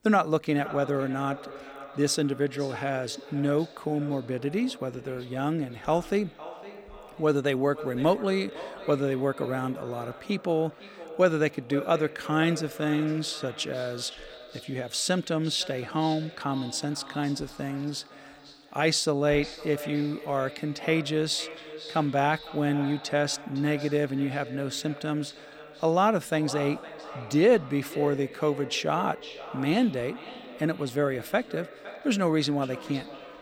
They're not looking at whether or not this individual has no comorbidities, whether they're young and healthy, whether they work remotely, whether they work around a lot of people, whether they could do other kinds of things, such as if you have symptoms, stay home, common sense kinds of things, isolate if you are contagious, come back when you test negative and you have no symptoms. A lot of things they did before the COVID shot mandate. And it was very effective. There's no reason why they can't